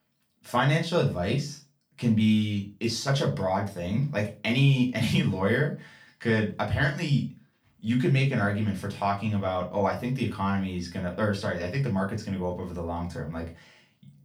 financial advice. Can be is such a broad thing. Like any any lawyer could apparently, you could make an argument for talking about. Oh, I think the economy is gonna. Or sorry, I think the market's gonna go up over the long term. Like